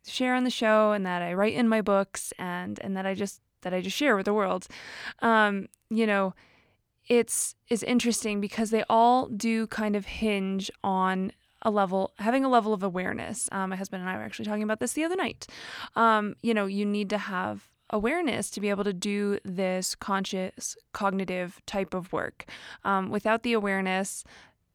share on the show and that I write in my books, and and that I just that I just share with the world, um, you know, it's, it's interesting because they all do kind of hinge on a level having a level of awareness. Um, my husband and I were actually talking about this the other night. Um, you know, you need to have awareness to be able to do this conscious cognitive type of work um, without the awareness